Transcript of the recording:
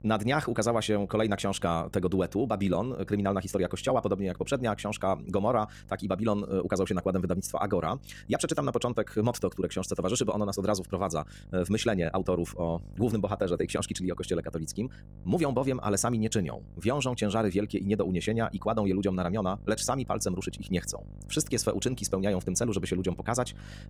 Na dniach ukazała się kolejna książka tego duetu Babylon, kryminalna historia kościoła. Podobnie jak poprzednia książka Gomora, tak i Babylon ukazał się nakładem wydawnictwa Agora. Ja przeczytam na początek motto, które książce towarzyszy, bo ono nas od razu wprowadza w myślenie autorów o głównym bohaterze tej książki, czyli o kościele katolickim. Mówią bowiem, ale sami nie czynią, wiążą ciężary wielkie i nie do uniesienia i kładą je ludziom na ramiona, lecz sami palcem ruszyć ich nie chcą. Wszystkie swe uczynki spełniają w tym celu, żeby się ludziom pokazać,